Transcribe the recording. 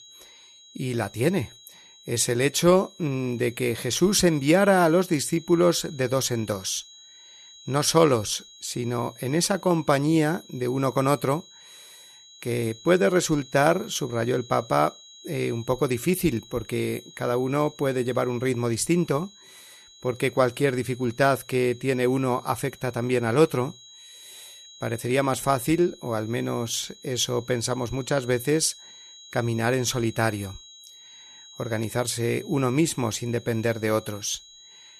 y la tiene es el hecho de que Jesús enviara a los discípulos de dos en dos, no solos, sino en esa compañía de uno con otro, que puede resultar, subrayó el Papa, eh, un poco difícil, porque cada uno puede llevar un ritmo distinto, porque cualquier dificultad que tiene uno afecta también al otro, parecería más fácil, o al menos eso pensamos muchas veces, caminar en solitario, organizarse uno mismo sin depender de otros.